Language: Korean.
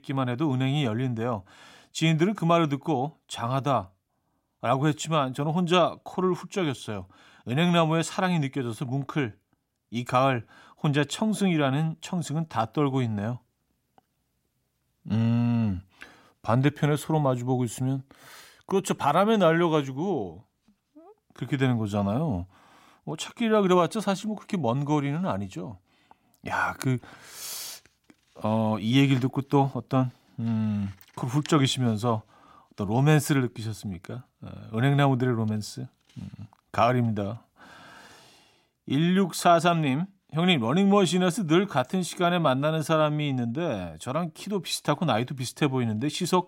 해도 은행이 열린대요 지인들은 그 말을 듣고 장하다 라고 했지만 저는 혼자 코를 훌쩍였어요 은행나무의 사랑이 느껴져서 뭉클 이 가을 혼자 청승이라는 청승은 다 떨고 있네요 음, 반대편에 서로 마주보고 있으면, 그렇죠. 바람에 날려가지고, 그렇게 되는 거잖아요. 뭐, 찾기라 그래 봤자 사실 뭐 그렇게 먼 거리는 아니죠. 야, 그, 어, 이 얘기를 듣고 또 어떤, 음, 그 훌쩍이시면서 어떤 로맨스를 느끼셨습니까? 은행나무들의 로맨스. 음, 가을입니다. 1643님. 형님, 러닝머신에서 늘 같은 시간에 만나는 사람이 있는데 저랑 키도 비슷하고 나이도 비슷해 보이는데 시속